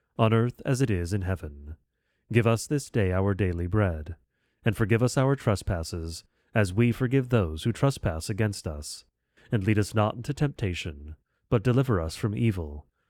on earth as it is in heaven. Give us this day our daily bread, and forgive us our trespasses as we forgive those who trespass against us. And lead us not into temptation, but deliver us from evil.